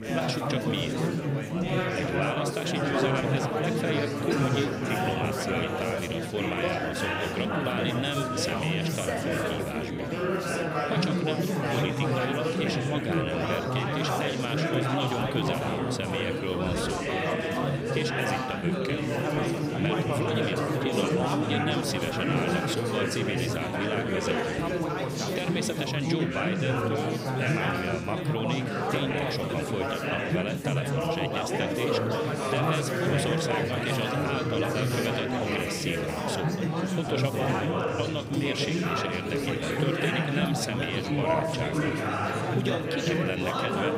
Lássuk csak miért. Egy választási győzelemhez legfeljebb külügyi, diplomáciai távirat formájában szokta gratulálni, nem személyes telefonhívásban. Ha csak nem, politikailag és magánemberként is egymáshoz nagyon közel álló személyekről van szó. És ez itt a bökkenő. Mert Vladimir Putyinnal amúgy nem szívesen állnak szóba a civilizált világ vezetői. Természetesen Joe Biden-től Emmanuel Macronig tényleg sokan folytatnak vele telefonos egyeztetést, de ez Oroszországnak és az általa elkövetett agressziónak szól. Pontosabban annak mérséklése érdekében történik, nem személyes barátságból. Ugyan kinek lenne kedve